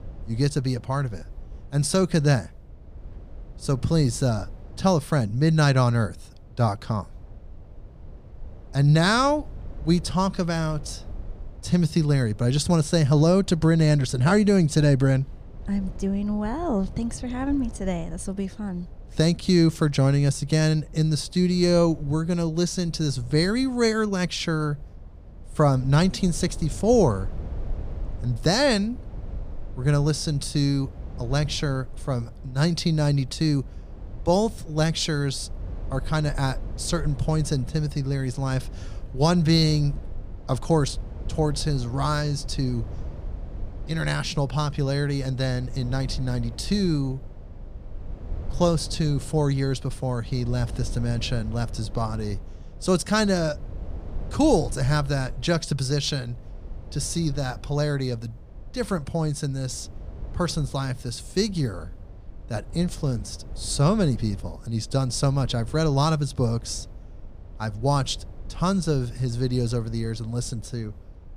You get to be a part of it. And so could they. So please uh, tell a friend, midnightonearth.com. And now we talk about Timothy Larry, but I just want to say hello to Bryn Anderson. How are you doing today, Bryn? I'm doing well. Thanks for having me today. This will be fun. Thank you for joining us again in the studio. We're going to listen to this very rare lecture from 1964. And then we're going to listen to a lecture from 1992. Both lectures are kind of at certain points in Timothy Leary's life, one being, of course, towards his rise to international popularity. And then in 1992, Close to four years before he left this dimension, left his body. So it's kind of cool to have that juxtaposition, to see that polarity of the different points in this person's life, this figure that influenced so many people. And he's done so much. I've read a lot of his books. I've watched tons of his videos over the years and listened to